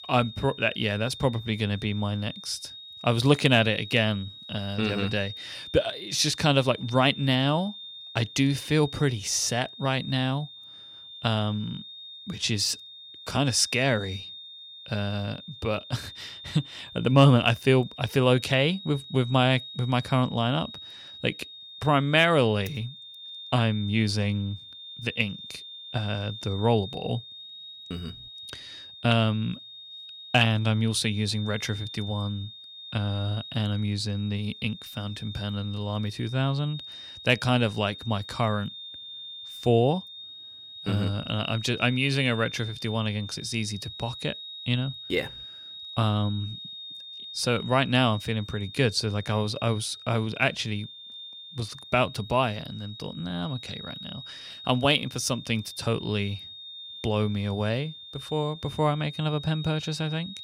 I'm. Pro- that yeah, that's probably going to be my next. I was looking at it again uh, the mm-hmm. other day, but it's just kind of like right now. I do feel pretty set right now, um, which is kind of scary. Uh, but at the moment, I feel I feel okay with, with my with my current lineup. Like primarily, I'm using the ink, uh, the rollerball, mm-hmm. um, and I'm also using Retro Fifty One, uh, and I'm using the ink fountain pen and the Lamy Two Thousand. They're kind of like my current four. Mm-hmm. Uh, and I'm just I'm using a Retro Fifty One again because it's easy to pocket you know. yeah um so right now i'm feeling pretty good so like i was i was i was actually was about to buy it and then thought nah i'm okay right now i'm waiting for something to totally blow me away before before i make another pen purchase i think